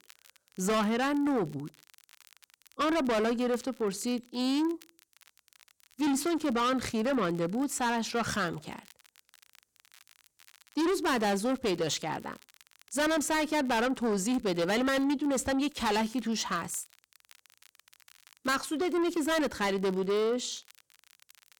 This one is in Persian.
ظاهرا نو بود. آن را بالا گرفت و پرسید این؟ ویلسون که به آن خیره مانده بود سرش را خم کرد. دیروز بعد از ظهر پیداش کردم. زنم سعی کرد برام توضیح بده ولی من می دونستم یک کلکی توش هست. مقصودت اینه که زنت خریده بودش؟